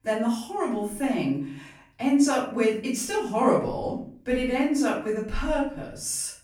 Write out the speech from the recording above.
then the horrible thing ends up with it's still horrible. But it ends up with a purpose